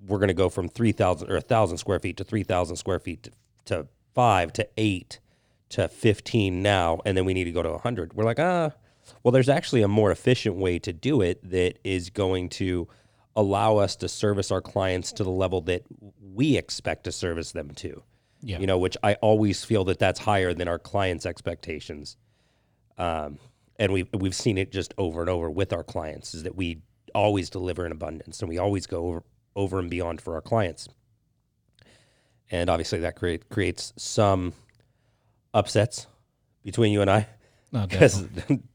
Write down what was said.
we're going to go from 3000 or a 1000 square feet to 3000 square feet to, to 5 to 8 to 15 now and then we need to go to 100. We're like, ah, well there's actually a more efficient way to do it that is going to allow us to service our clients to the level that we expect to service them to. Yeah. You know, which I always feel that that's higher than our clients' expectations. Um and we we've, we've seen it just over and over with our clients is that we always deliver in abundance and we always go over over and beyond for our clients. And obviously that create, creates some Upsets between you and I, because no,